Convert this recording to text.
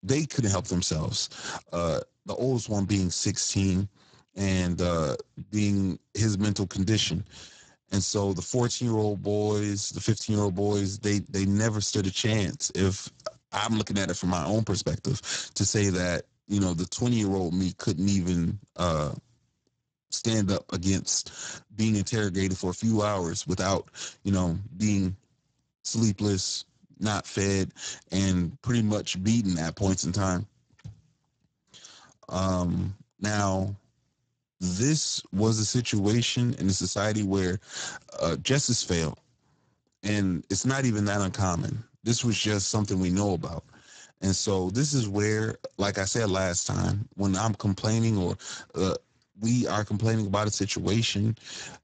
they couldn't help themselves. Uh, the oldest one being sixteen, and uh, being his mental condition, and so the fourteen-year-old boys, the fifteen-year-old boys, they they never stood a chance. If I'm looking at it from my own perspective, to say that you know the twenty-year-old me couldn't even. Uh, stand up against being interrogated for a few hours without, you know, being sleepless, not fed and pretty much beaten at points in time. Um now this was a situation in a society where uh, justice failed and it's not even that uncommon. This was just something we know about. And so this is where like I said last time when I'm complaining or uh, we are complaining about a situation